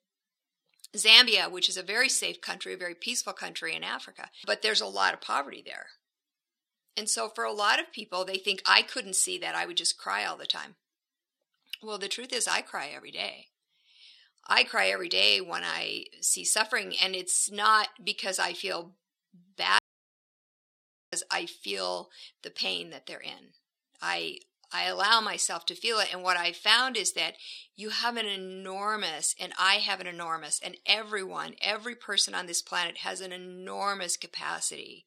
Zambia which is a very safe country a very peaceful country in Africa but there's a lot of poverty there. And so for a lot of people they think I couldn't see that I would just cry all the time. Well the truth is I cry every day. I cry every day when I see suffering and it's not because I feel bad because I feel the pain that they're in. I I allow myself to feel it. And what I found is that you have an enormous, and I have an enormous, and everyone, every person on this planet has an enormous capacity